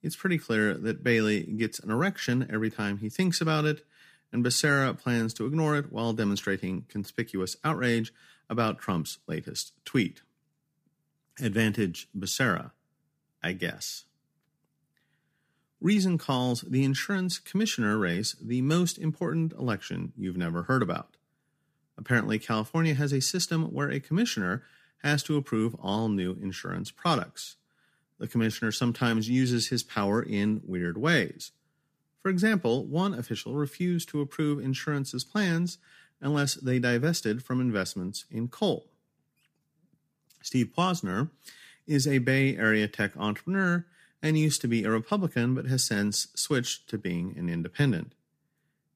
it's pretty clear that Bailey gets an erection every time he thinks about it, and Becerra plans to ignore it while demonstrating conspicuous outrage about Trump's latest tweet. Advantage Becerra, I guess. Reason calls the insurance commissioner race the most important election you've never heard about. Apparently, California has a system where a commissioner has to approve all new insurance products. The commissioner sometimes uses his power in weird ways. For example, one official refused to approve insurance's plans unless they divested from investments in coal. Steve Posner is a Bay Area tech entrepreneur and used to be a Republican, but has since switched to being an independent.